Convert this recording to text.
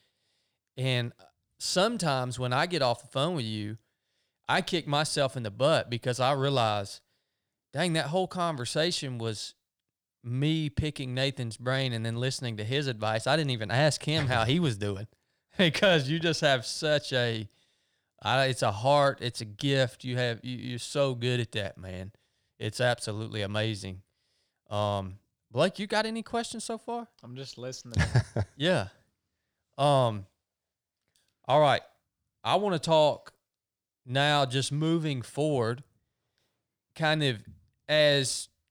and sometimes when I get off the phone with you, I kick myself in the butt because I realize. Dang, that whole conversation was me picking Nathan's brain and then listening to his advice. I didn't even ask him how he was doing because you just have such a—it's uh, a heart, it's a gift. You have—you're you, so good at that, man. It's absolutely amazing, um, Blake. You got any questions so far? I'm just listening. yeah. Um. All right. I want to talk now. Just moving forward, kind of as